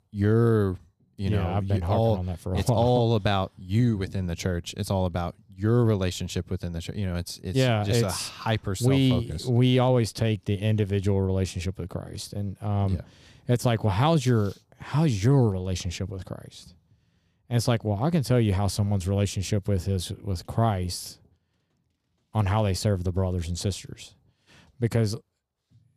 Your you yeah, know, I've been harping all, on that for a while. It's long. all about you within the church. It's all about your relationship within the church, you know, it's, it's yeah, just it's, a hyper self-focused. We, we always take the individual relationship with Christ. And, um, yeah. it's like, well, how's your, how's your relationship with Christ? And it's like, well, I can tell you how someone's relationship with his, with Christ on how they serve the brothers and sisters, because